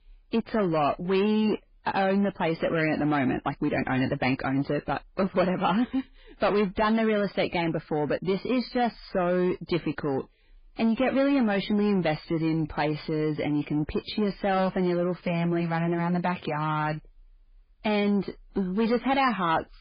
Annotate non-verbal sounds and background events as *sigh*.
it's a lot we own the place that we're in at the moment like we don't own it the bank owns it but of whatever *laughs* but we've done the real estate game before but this is just so difficult and you get really emotionally invested in places, and you can picture yourself and your little family running around the backyard. And we just had our hearts